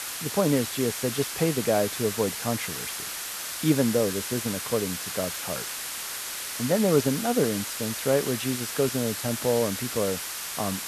the point is jesus said just pay the guy to avoid controversy even though this isn't according to god's heart and then there was another instance right where jesus goes into a temple and people are um,